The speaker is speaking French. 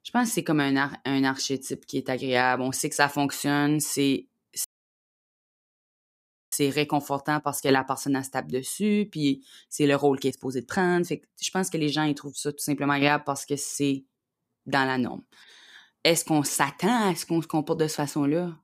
je pense, que c'est comme un, ar- un archétype qui est agréable. On sait que ça fonctionne. C'est... C'est réconfortant parce que la personne elle se tape dessus, puis c'est le rôle qu'elle est de prendre. Fait que, je pense que les gens ils trouvent ça tout simplement agréable parce que c'est dans la norme. Est-ce qu'on s'attend à ce qu'on se comporte de cette façon-là?